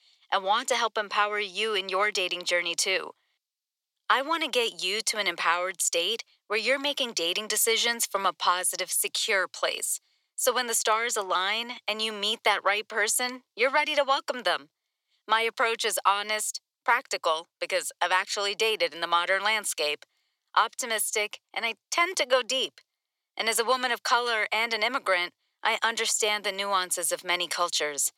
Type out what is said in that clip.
and want to help empower you in your dating journey too. I want to get you to an empowered state where you're making dating decisions from a positive, secure place. So when the stars align and you meet that right person, you're ready to welcome them. My approach is honest, practical, because I've actually dated in the modern landscape, optimistic, and I tend to go deep. And as a woman of color and an immigrant, I understand the nuances of many cultures.